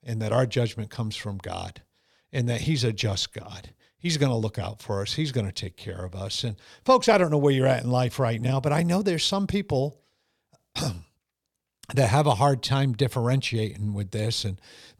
and that our judgment comes from God and that He's a just God. He's going to look out for us, He's going to take care of us. And folks, I don't know where you're at in life right now, but I know there's some people. That have a hard time differentiating with this. And